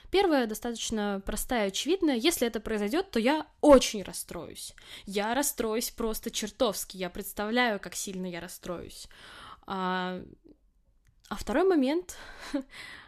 Первая достаточно простая, очевидная. Если это произойдет, то я очень расстроюсь. Я расстроюсь просто чертовски. Я представляю, как сильно я расстроюсь. А, а второй момент